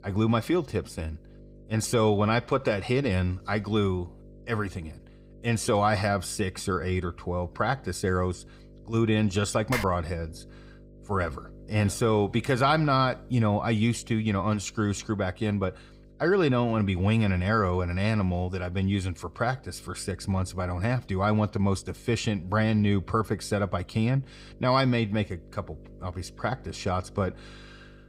I glue my field tips in. And so when I put that hit in, I glue everything in. And so I have six or eight or twelve practice arrows glued in just like my broadheads, forever. And so because I'm not, you know, I used to, you know, unscrew, screw back in, but I really don't want to be winging an arrow in an animal that I've been using for practice for six months if I don't have to. I want the most efficient, brand new, perfect setup I can. Now I may make a couple obvious practice shots, but